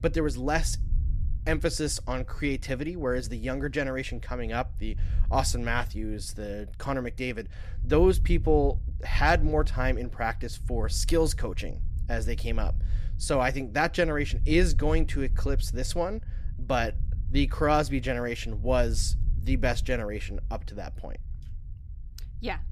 but there was less emphasis on creativity whereas the younger generation coming up the Austin Matthews the Connor McDavid those people had more time in practice for skills coaching as they came up so i think that generation is going to eclipse this one but the Crosby generation was the best generation up to that point yeah,